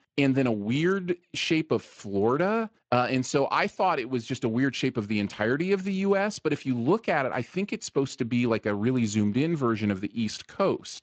and then a weird shape of florida uh, and so i thought it was just a weird shape of the entirety of the us but if you look at it i think it's supposed to be like a really zoomed in version of the east coast